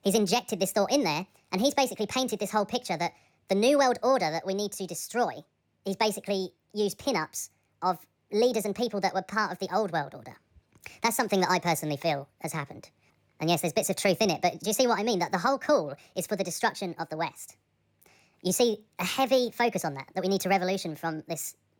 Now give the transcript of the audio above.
He's injected this thought in there and he's basically painted this whole picture that. The new world order that we need to destroy is basically use pin-ups of leaders and people that were part of the old world order. That's something that I personally feel has happened. And yes, there's bits of truth in it, but do you see what I mean? That the whole call is for the destruction of the West. You see a heavy focus on that, that we need to revolution from this